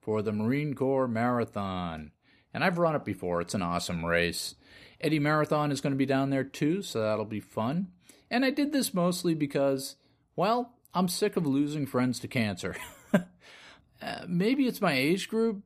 for the Marine Corps Marathon. And I've run it before. It's an awesome race. Eddie Marathon is going to be down there too, so that'll be fun. And I did this mostly because well, I'm sick of losing friends to cancer. uh, maybe it's my age group,